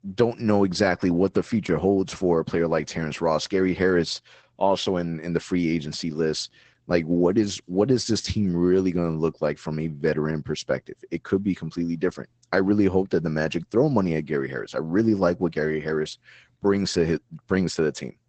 don't know exactly what the future holds for a player like Terrence ross gary harris also in in the free agency list like, what is, what is this team really going to look like from a veteran perspective? It could be completely different. I really hope that the Magic throw money at Gary Harris. I really like what Gary Harris brings to, his, brings to the team.